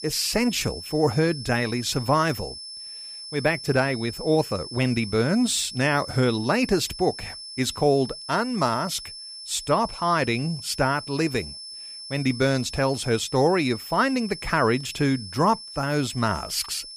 essential for her daily survival. We're back today with author Wendy Burns. Now, her latest book is called Unmask, Stop Hiding, Start Living. Wendy Burns tells her story of finding the courage to drop those masks